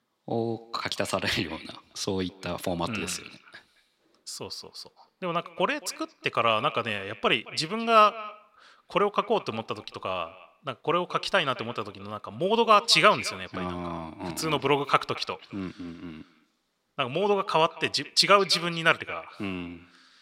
を書き足されるようなそういったフォーマットですよね、うんそうそうそう。でもなんかこれ作ってからなんかねやっぱり自分がこれを書こうと思った時とか。なんかこれを書きたいなと思った時のなんかモードが違うんですよねやっぱりなんか普通のブログ書く時とモードが変わってじ違う自分になるというか、う